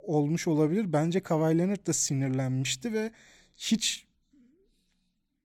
olmuş olabilir. Bence Kawhi da sinirlenmişti ve hiç